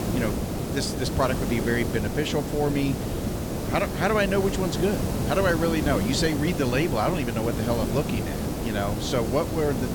uh, you know, this this product would be very beneficial for me. How do, how do I know which one's good? How do I really know? You say read the label. I don't even know what the hell I'm looking at, you know? So what were the